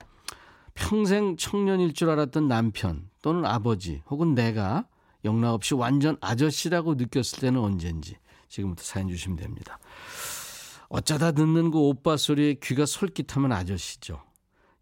평생 청년일 줄 알았던 남편 또는 아버지 혹은 내가 영락없이 완전 아저씨라고 느꼈을 때는 언젠지 지금부터 사연 주시면 됩니다 어쩌다 듣는 그 오빠 소리에 귀가 솔깃하면 아저씨죠